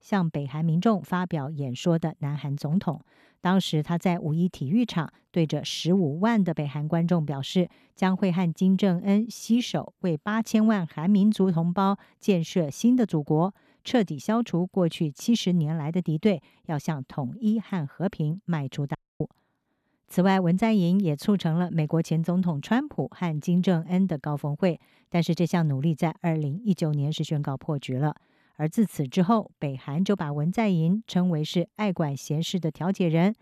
向北韩民众发表演说的南韩总统。当时他在五一体育场，对着十五万的北韩观众表示，将会和金正恩携手为八千万韩民族同胞建设新的祖国，彻底消除过去七十年来的敌对，要向统一和和平迈出大。此外，文在寅也促成了美国前总统川普和金正恩的高峰会，但是这项努力在二零一九年是宣告破局了。而自此之后，北韩就把文在寅称为是爱管闲事的调解人